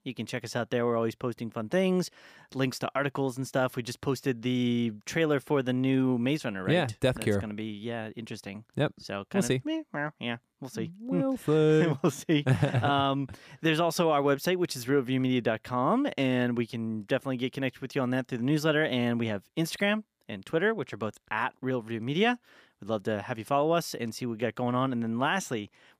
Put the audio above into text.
You can check us out there. We're always posting fun things, links to articles and stuff. We just posted the trailer for the new Maze Runner, right? Yeah, Death It's gonna be yeah, interesting. Yep. So, kind we'll of, see. Me, yeah. We'll see. We'll, we'll see. we um, There's also our website, which is realviewmedia.com, and we can definitely get connected with you on that through the newsletter. And we have Instagram and Twitter, which are both at RealViewMedia. We'd love to have you follow us and see what we got going on. And then, lastly,